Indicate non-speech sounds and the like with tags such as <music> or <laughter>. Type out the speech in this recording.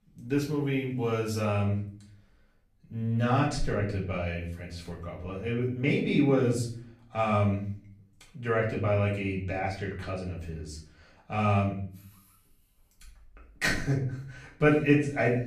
this movie was um, not directed by Francis Ford Coppola. It maybe was um, directed by like a bastard cousin of his. Um, <laughs> but it's I